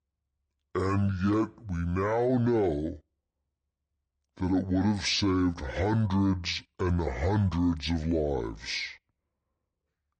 and yet we now know that it would have saved hundreds and hundreds of lives